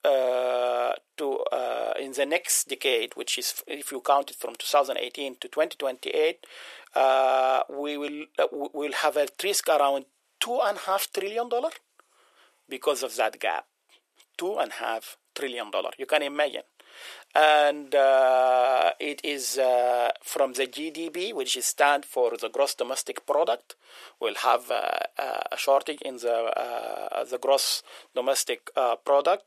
to, uh, in the next decade, which is, if you count it from 2018 to 2028, uh, we will uh, we will have a risk around $2.5 trillion because of that gap. $2.5 trillion, you can imagine. and uh, it is uh, from the gdp, which is stand for the gross domestic product will have a shortage in the, uh, the gross domestic uh, product,